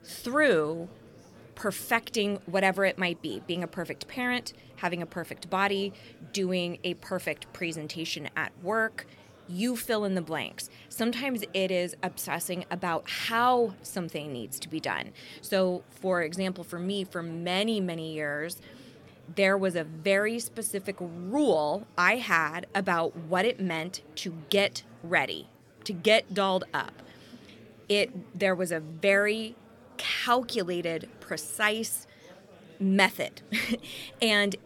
through perfecting whatever it might be, being a perfect parent, having a perfect body, doing a perfect presentation at work, you fill in the blanks. Sometimes it is obsessing about how something needs to be done. So, for example, for me for many, many years, there was a very specific rule I had about what it meant to get ready, to get dolled up. It there was a very Calculated precise method, and